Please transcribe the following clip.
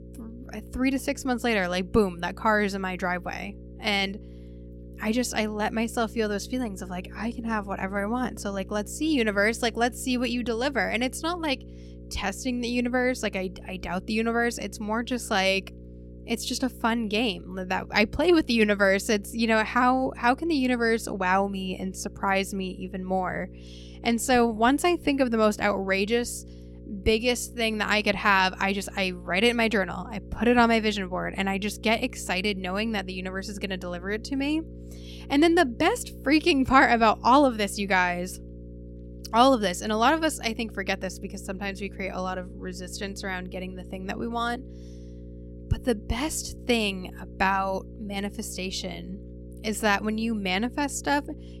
th- three to six months later, like, boom, that car is in my driveway. And, i just i let myself feel those feelings of like i can have whatever i want so like let's see universe like let's see what you deliver and it's not like testing the universe like I, I doubt the universe it's more just like it's just a fun game that i play with the universe it's you know how how can the universe wow me and surprise me even more and so once i think of the most outrageous biggest thing that i could have i just i write it in my journal i put it on my vision board and i just get excited knowing that the universe is going to deliver it to me and then the best freaking part about all of this, you guys, all of this, and a lot of us, I think, forget this because sometimes we create a lot of resistance around getting the thing that we want. But the best thing about manifestation is that when you manifest stuff,